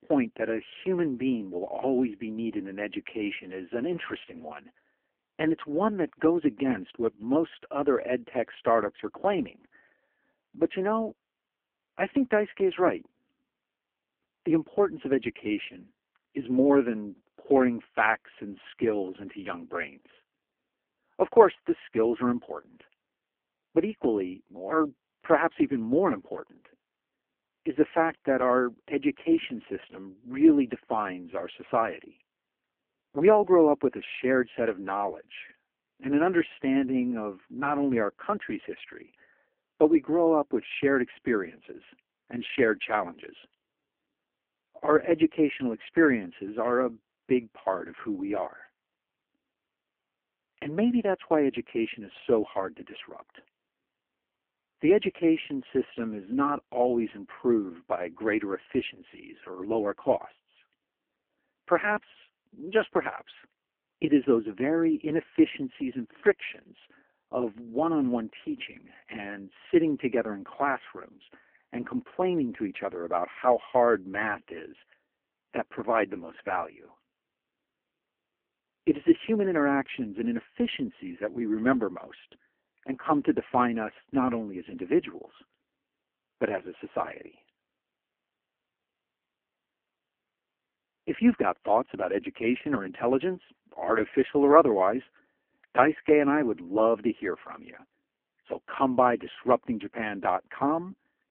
point that a human being will always be needed in education is an interesting one, and it's one that goes against what most other ed tech startups are claiming. But you know, I think Daisuke is right. The importance of education is more than pouring facts and skills into young brains. Of course, the skills are important. But equally, or perhaps even more important, is the fact that our education system really defines our society. We all grow up with a shared set of knowledge and an understanding of not only our country's history, but we grow up with shared experiences and shared challenges. Our educational experiences are a big part of who we are. And maybe that's why education is so hard to disrupt. The education system is not always improved by greater efficiencies or lower costs. Perhaps, just perhaps, it is those very inefficiencies and frictions of one on one teaching and sitting together in classrooms and complaining to each other about how hard math is that provide the most value. It is the human interactions and inefficiencies that we remember most. And come to define us not only as individuals, but as a society. If you've got thoughts about education or intelligence, artificial or otherwise, Daisuke and I would love to hear from you. So come by